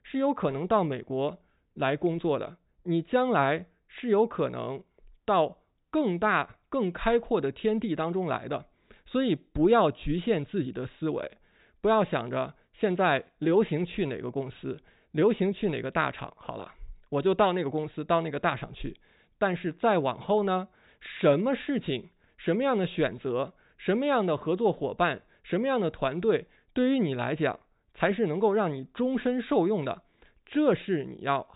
是有可能到美国。来工作的，你将来是有可能到更大、更开阔的天地当中来的，所以不要局限自己的思维，不要想着现在流行去哪个公司，流行去哪个大厂，好了，我就到那个公司，到那个大厂去。但是再往后呢，什么事情、什么样的选择、什么样的合作伙伴、什么样的团队，对于你来讲，才是能够让你终身受用的。这是你要